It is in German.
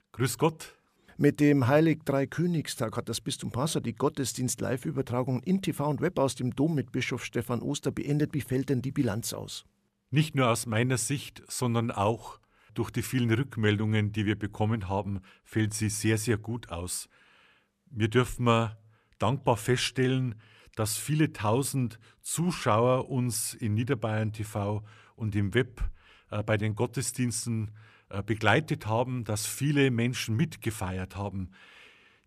Grüß Gott. Mit dem Heilig Drei Königstag hat das Bistum Passau die Gottesdienst Live-Übertragung in TV und Web aus dem Dom mit Bischof Stefan Oster beendet, wie fällt denn die Bilanz aus? Nicht nur aus meiner Sicht, sondern auch durch die vielen Rückmeldungen, die wir bekommen haben, fällt sie sehr sehr gut aus. Wir dürfen dankbar feststellen, dass viele tausend Zuschauer uns in Niederbayern TV und im Web bei den Gottesdiensten begleitet haben, dass viele Menschen mitgefeiert haben.